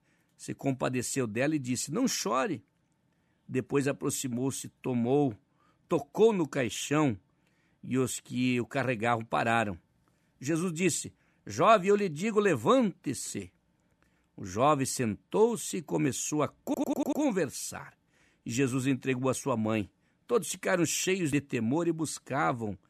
se compadeceu dela e disse: Não chore. Depois aproximou-se, tomou, tocou no caixão e os que o carregavam pararam. Jesus disse: Jovem, eu lhe digo, levante-se. O jovem sentou-se e começou a conversar. E Jesus entregou a sua mãe. Todos ficaram cheios de temor e buscavam